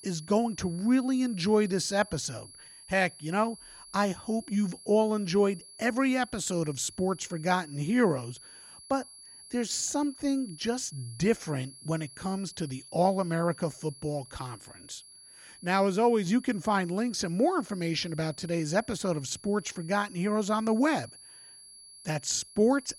is going to really enjoy this episode heck you know I hope you've all enjoyed every episode of Sports Forgotten Heroes, but there's something just different when it comes to the All America Football Conference. Now, as always, you can find links and more information about today's episode of Sports Forgotten Heroes on the web. That's